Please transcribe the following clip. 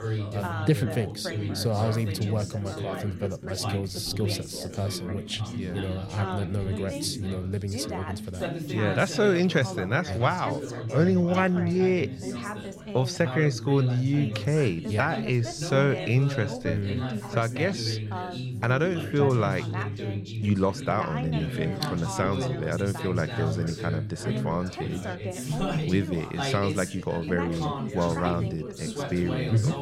um, different things so i was able to work on my craft and develop my skills skill sets as a person which yeah. you know i have no, no regrets you know living in St Albans for that yeah that's so interesting that's yeah. wow only one year of secondary school in the UK yeah. that is so interesting mm. so i guess and i don't feel like you lost out on anything from the sounds of it i don't feel like there was any kind of disadvantage with it it sounds like you got a very well-rounded experience mm-hmm. of